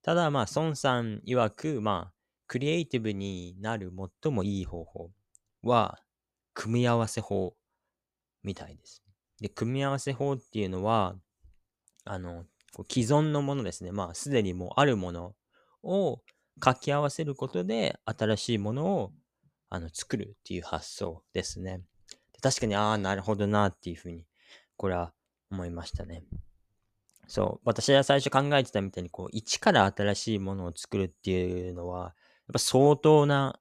ただ、まあ、孫さん曰く、まあ、クリエイティブになる最もいい方法。は組み合わせ法みみたいですで組み合わせ法っていうのはあのこう既存のものですね。す、ま、で、あ、にもうあるものを掛け合わせることで新しいものをあの作るっていう発想ですね。で確かにああなるほどなっていうふうにこれは思いましたね。そう私が最初考えてたみたいにこう一から新しいものを作るっていうのはやっぱ相当な